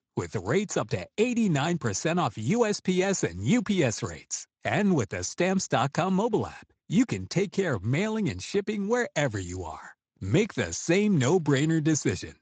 With rates up to 89% off USPS and UPS rates. And with the Stamps.com mobile app, you can take care of mailing and shipping wherever you are. Make the same no brainer decision